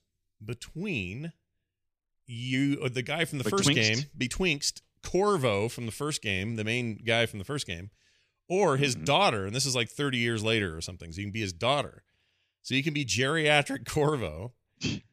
between you or the guy from the be first twinked? game betwixt corvo from the first game the main guy from the first game or his mm-hmm. daughter and this is like 30 years later or something so you can be his daughter so you can be geriatric corvo